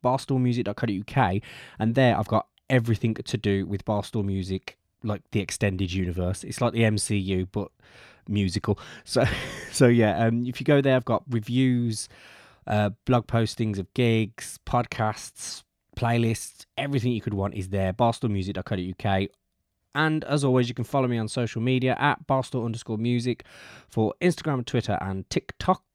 and there I've got everything to do with Barstool Music, like the extended universe. It's like the MCU but musical. So, so yeah. Um, if you go there, I've got reviews. Uh, blog postings of gigs, podcasts, playlists—everything you could want is there. Bastlemusic.co.uk, and as always, you can follow me on social media at Bastle underscore music for Instagram, Twitter, and TikTok.